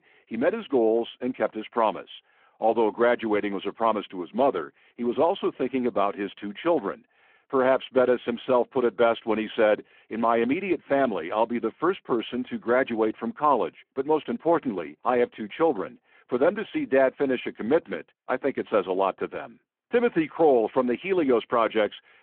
he met his goals and kept his promise. Although graduating was a promise to his mother, he was also thinking about his two children. Perhaps Bettis himself put it best when he said, In my immediate family, I'll be the first person to graduate from college, but most importantly, I have two children. For them to see dad finish a commitment, I think it says a lot to them. Timothy Kroll from the Helios Projects